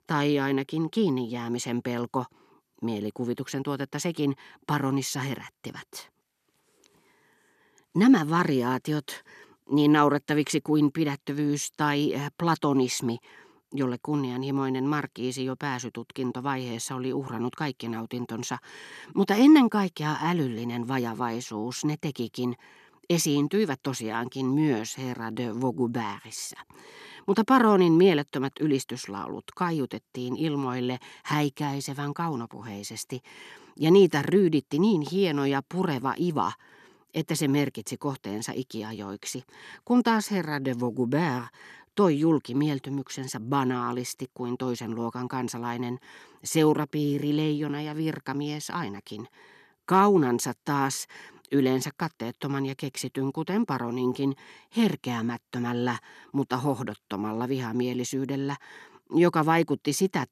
tai ainakin kiinni jäämisen pelko mielikuvituksen tuotetta sekin paronissa herättivät. Nämä variaatiot niin naurettaviksi kuin pidättävyys tai platonismi jolle kunnianhimoinen markiisi jo vaiheessa oli uhrannut kaikki nautintonsa, mutta ennen kaikkea älyllinen vajavaisuus ne tekikin, esiintyivät tosiaankin myös herra de Vogubärissä. Mutta paronin mielettömät ylistyslaulut kaiutettiin ilmoille häikäisevän kaunopuheisesti, ja niitä ryyditti niin hienoja pureva iva, että se merkitsi kohteensa ikiajoiksi, kun taas herra de Vogubert toi julki mieltymyksensä banaalisti kuin toisen luokan kansalainen, seurapiiri, leijona ja virkamies ainakin. Kaunansa taas, yleensä katteettoman ja keksityn kuten paroninkin, herkeämättömällä, mutta hohdottomalla vihamielisyydellä, joka vaikutti sitä